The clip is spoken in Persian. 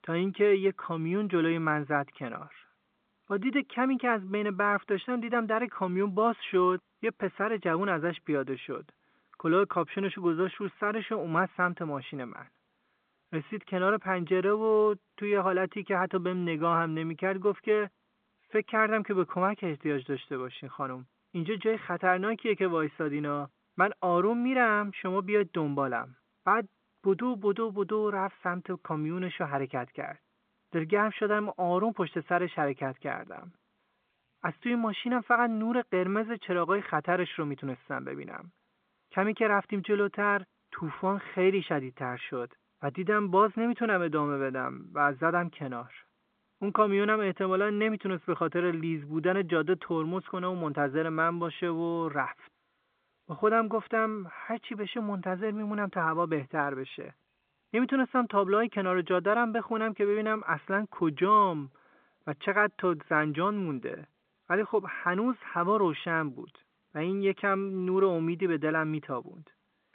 تا اینکه یه کامیون جلوی من زد کنار با دید کمی که از بین برف داشتم دیدم در کامیون باز شد یه پسر جوون ازش پیاده شد کلاه کاپشنشو گذاشت رو سرش و اومد سمت ماشین من رسید کنار پنجره و توی حالتی که حتی بهم نگاه هم نمیکرد گفت که فکر کردم که به کمک احتیاج داشته باشین خانم اینجا جای خطرناکیه که وایسادینا من آروم میرم شما بیاید دنبالم بعد بودو بودو بودو رفت سمت کامیونش رو حرکت کرد. دلگرم شدم و آروم پشت سرش حرکت کردم. از توی ماشینم فقط نور قرمز چراغای خطرش رو میتونستم ببینم. کمی که رفتیم جلوتر طوفان خیلی شدیدتر شد و دیدم باز نمیتونم ادامه بدم و از زدم کنار. اون کامیونم احتمالا نمیتونست به خاطر لیز بودن جاده ترمز کنه و منتظر من باشه و رفت. به خودم گفتم هر چی بشه منتظر میمونم تا هوا بهتر بشه. نمیتونستم تابلوی کنار جادرم بخونم که ببینم اصلا کجام و چقدر تا زنجان مونده. ولی خب هنوز هوا روشن بود و این یکم نور امیدی به دلم میتابوند.